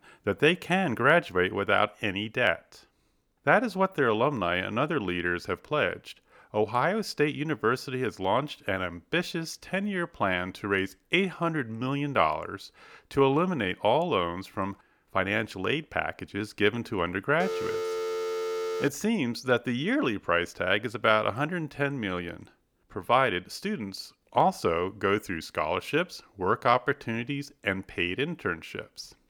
that they can graduate without any debt. That is what their alumni and other leaders have pledged. Ohio State University has launched an ambitious 10 year plan to raise $800 million to eliminate all loans from financial aid packages given to undergraduates. It seems that the yearly price tag is about 110 million provided students also go through scholarships, work opportunities and paid internships.